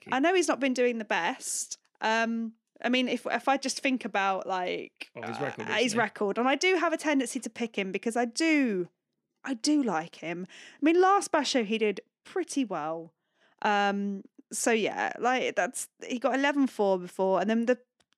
I know he's not been doing the best. Um, I mean, if, if I just think about like oh, his, record, uh, his record and I do have a tendency to pick him because I do, I do like him. I mean, last Basho, he did pretty well. Um, so yeah, like that's, he got 11, four before. And then the